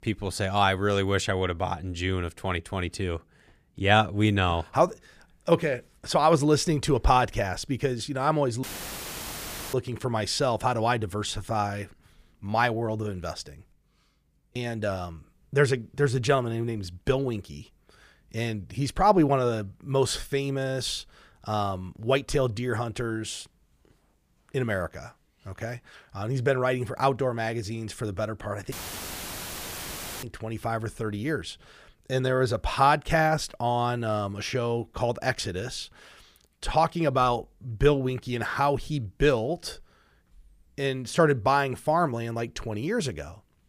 people say oh i really wish i would have bought in june of 2022 yeah we know how, okay so i was listening to a podcast because you know i'm always looking for myself how do i diversify my world of investing and um, there's, a, there's a gentleman his name is bill winky and he's probably one of the most famous um, white-tailed deer hunters in america okay uh, he's been writing for outdoor magazines for the better part i think 25 or 30 years and there is a podcast on um, a show called exodus talking about bill winky and how he built and started buying farmland like 20 years ago